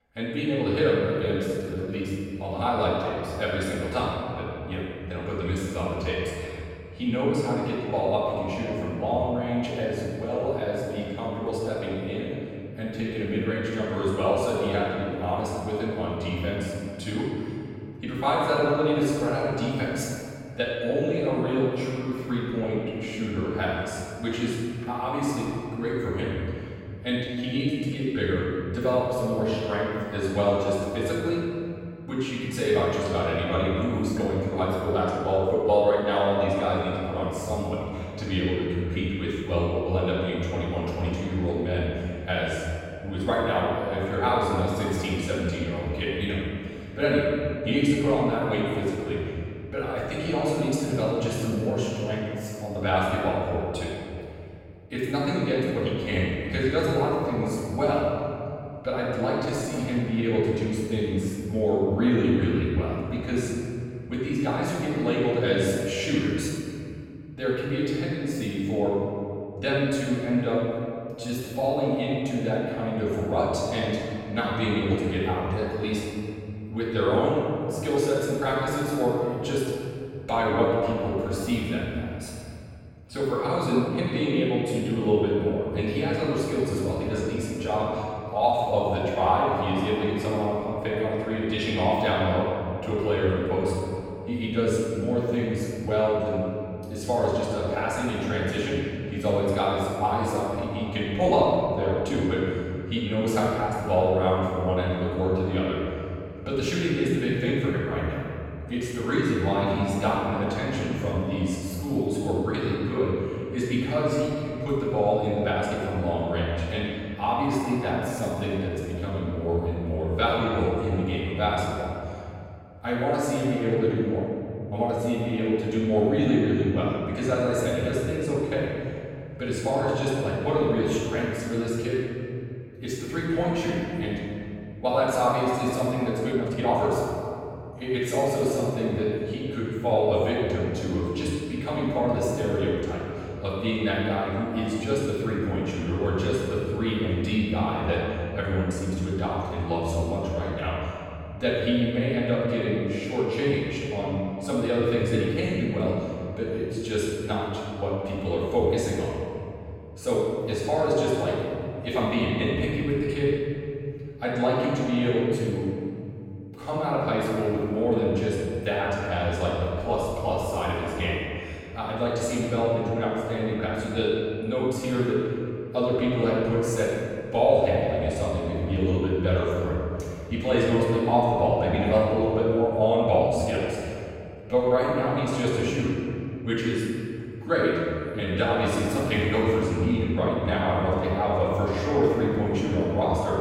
and being able to hit them against at least on the highlight tapes every single time but you know they don't put the misses on the tapes he knows how to get the ball up. He can shoot it from long range as well as be comfortable stepping in and taking a mid range jumper as well. So you have to be honest with him on defense too. He provides that ability to spread out a defense that only a real true three point shooter has, which is obviously great for him. And he needs to get bigger, develop some more strength as well, just physically. Which you could say about just about anybody who's going through high school basketball or football right now, all these guys need to put on some weight to be able to compete with, well, what will end up being 21, 22 year old men, as who is right now, if you're housing a 16, 17 year old kid, you know. But anywho, he needs to put on that weight physically. But I think he also needs to develop just some more strengths on the basketball court, too. It's nothing against what he can do because he does a lot of things well. But I'd like to see him be able to do things more really, really well. Because with these guys who get labeled as shooters, there can be a tendency for them to end up just falling into that kind of rut and not being able to get out, at least with their own skill sets and practices, or just by what people perceive them as. So for Housen, him being able to do a little bit more, and he has other skills as well. He does a decent job off of the drive if he is able to get someone on a pump fake on a three of dishing off down low to a player in the post. He, he does more things well than as far as just uh, passing in transition. He's always got his eyes up. He, he can pull up there too, but he knows how to pass the ball around from one end of the court to the other. But the shooting is the big thing for him right now. It's the reason why he's gotten attention from these schools who are really good is because he can put the ball in the basket from long range. And obviously, that's something that's becoming more and more valuable in the game of basketball. I wanna see him be able to do more. I wanna see him be able to do more really, really well. Because as I said, he does things okay. But as far as just like what are the real strengths for this kid, it's the three point shooting. And while that's obviously something that's good enough to get offers, it's also something that he could fall a victim to of just becoming part of the stereotype of being that guy who is just a three-point shooter or just the three-and-D guy that everyone seems to adopt and love so much right now. That he may end up getting shortchanged on some of the other things that he can do well, but it's just not what people are focusing on. So, as far as just like if I'm being nitpicky with the kid, I'd like him to be able to. Come out of high school with more than just that, as like the plus plus side of his game. Uh, I'd like to see him develop into an outstanding passer. So the notes here that other people had put said ball handling is something that could be a little bit better for him. He plays mostly off the ball, maybe develop a little bit more on ball skills. But right now, he's just a shooter, which is great and obviously something the Gophers need right now. I don't know if they have a for sure three point shooter on the roster,